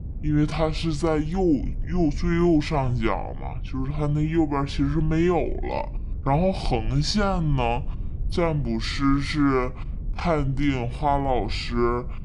因为他是在右右最右上角嘛，就是他那右边其实没有了。然后横线呢，占卜师是判定花老师